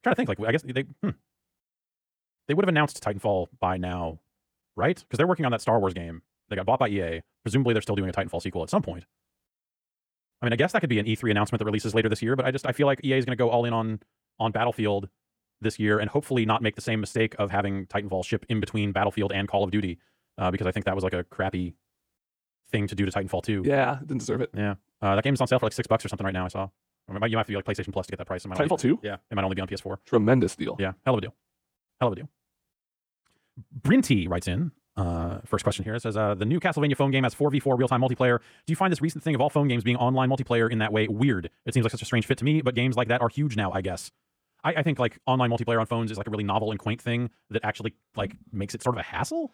trying to think like I guess they, they hmm They would have announced Titanfall by now, right? Cuz they're working on that Star Wars game they got bought by EA. Presumably they're still doing a Titanfall sequel at some point. I mean, I guess that could be an E3 announcement that releases later this year, but I just I feel like EA is going to go all in on, on Battlefield. This year, and hopefully not make the same mistake of having Titanfall ship in between Battlefield and Call of Duty, uh, because I think that was like a crappy thing to do to Titanfall Two. Yeah, didn't deserve it. Yeah, uh that game is on sale for like six bucks or something right now. I saw might, you might have to be like PlayStation Plus to get that price. It might Titanfall Two? Yeah, it might only be on PS Four. Tremendous deal. Yeah, hell of a deal. Hell of a deal brinty writes in uh, first question here it says uh, the new castlevania phone game has 4v4 real-time multiplayer do you find this recent thing of all phone games being online multiplayer in that way weird it seems like such a strange fit to me but games like that are huge now i guess i, I think like online multiplayer on phones is like a really novel and quaint thing that actually like makes it sort of a hassle